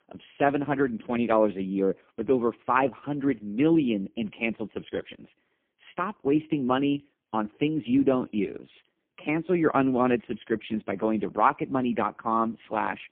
of $720 a year with over 500 million in canceled subscriptions. Stop wasting money on things you don't use. Cancel your unwanted subscriptions by going to RocketMoney.com slash